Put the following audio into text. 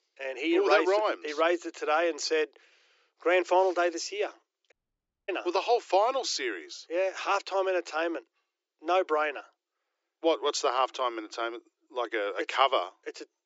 and he raised it today and said, "Grand final day this year. no-brainer." Well, the whole final series. Yeah, halftime entertainment, no-brainer. What? What's the halftime entertainment? Like a, a it's, cover? It's a